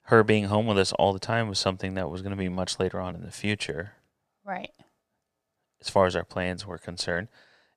her being home with us all the time was something that was going to be much later on in the future. Right. As far as our plans were concerned.